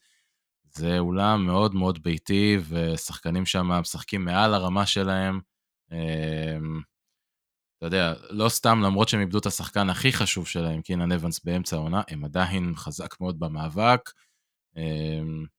זה אולם מאוד מאוד ביתי, ושחקנים שם משחקים מעל הרמה שלהם. אתה יודע, לא סתם, למרות שהם איבדו את השחקן הכי חשוב שלהם, קינן אבנס באמצע העונה, הם עדיין חזק מאוד במאבק,